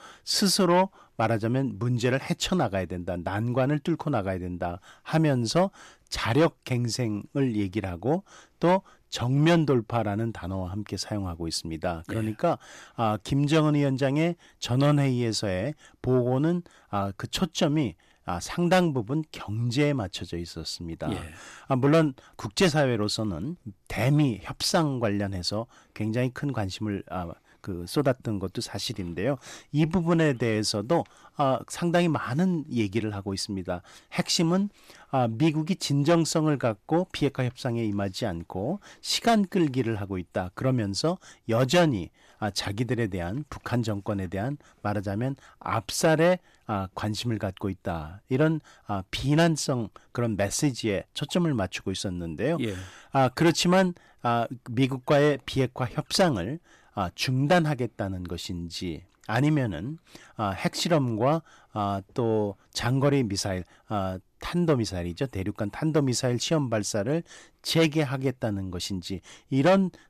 스스로 말하자면 문제를 헤쳐 나가야 된다. 난관을 뚫고 나가야 된다 하면서. 자력갱생을 얘기를 하고 또 정면돌파라는 단어와 함께 사용하고 있습니다. 그러니까 네. 아, 김정은 위원장의 전원회의에서의 보고는 아, 그 초점이 아, 상당 부분 경제에 맞춰져 있었습니다. 네. 아, 물론 국제사회로서는 대미 협상 관련해서 굉장히 큰 관심을 아, 그 쏟았던 것도 사실인데요. 이 부분에 대해서도 아, 상당히 많은 얘기를 하고 있습니다. 핵심은 아, 미국이 진정성을 갖고 비핵화 협상에 임하지 않고 시간 끌기를 하고 있다. 그러면서 여전히 아, 자기들에 대한 북한 정권에 대한 말하자면 앞살에 아, 관심을 갖고 있다. 이런 아, 비난성 그런 메시지에 초점을 맞추고 있었는데요. 예. 아, 그렇지만 아, 미국과의 비핵화 협상을 아, 중단하겠다는 것인지 아니면은 아, 핵실험과 아, 또 장거리 미사일 아, 탄도미사일이죠 대륙간 탄도미사일 시험 발사를 재개하겠다는 것인지 이런